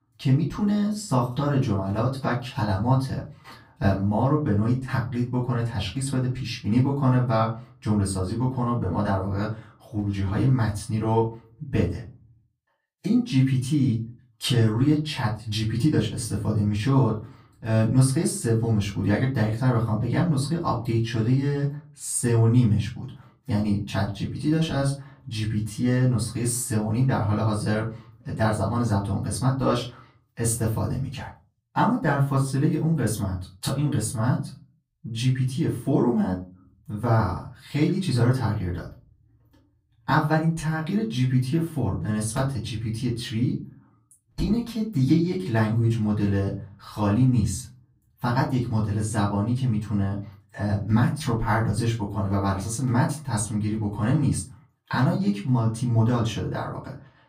که میتونه ساختار جملات و کلمات ما رو به نوعی تقلید بکنه تشخیص بده پیش بینی بکنه و جمله سازی بکنه و به ما در واقع خروجی های متنی رو بده این جی پی تی که روی چت جی پی تی داشت استفاده میشد نسخه سومش بود یا اگر دقیق تر بخوام بگم نسخه آپدیت شده سه و نیمش بود یعنی چت جی پی تی داشت از جی پی تی نسخه سه و نیم در حال حاضر در زمان ضبط اون قسمت داشت استفاده میکرد اما در فاصله اون قسمت تا این قسمت GPT-4 اومد و خیلی چیزها رو تغییر داد. اولین تغییر GPT-4 به نسبت GPT-3 اینه که دیگه یک لنگویج مدل خالی نیست. فقط یک مدل زبانی که میتونه مت رو پردازش بکنه و بر اساس مت تصمیم گیری بکنه نیست. الان یک مالتی مودال شده در واقع.